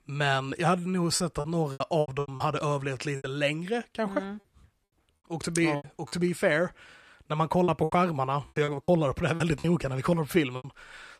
men jag hade nog sett att några av dem hade överlevt lite längre kanske. Mm. Och, to be, och to be fair, när man kollar på skärmarna, för jag kollade på det väldigt noga när vi kollade på filmen,